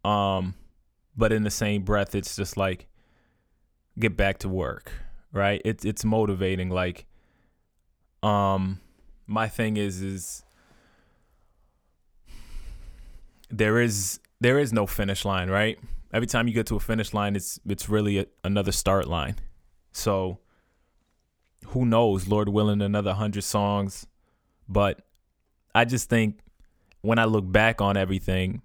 um, but in the same breath, it's just like get back to work, right? It's it's motivating. Like, um, my thing is, is there is there is no finish line, right? Every time you get to a finish line, it's it's really a, another start line. So, who knows? Lord willing, another hundred songs, but I just think when i look back on everything